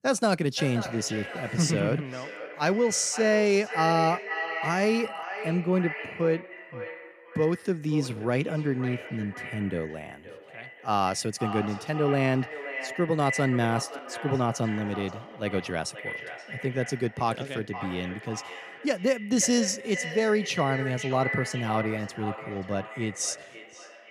that's not going to change this episode no i will say uh i am going to put both of these right underneath nintendo land okay uh so it's going to go nintendo land Scribble Knots Unmasked, Scribble Knots Unlimited, Lego Jurassic World. I think that's a good pocket okay. for it to be in because, yeah, th- this is, it's very charming. It has a lot of personality and it's really cool, but it's,